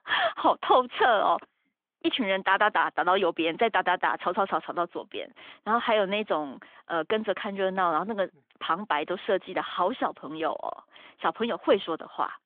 好透彻哦。一群人打打打打到右边，再打打打吵,吵吵吵吵到左边，然后还有那种呃跟着看热闹，然后那个旁白都设计的好小朋友哦，小朋友会说的话